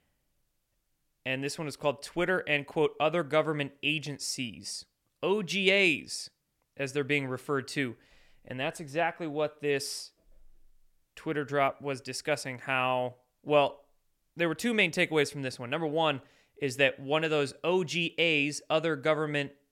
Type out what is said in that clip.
And this one is called Twitter and quote other government agencies, OGAs, as they're being referred to. And that's exactly what this Twitter drop was discussing how. Well, there were two main takeaways from this one. Number one is that one of those OGAs, other government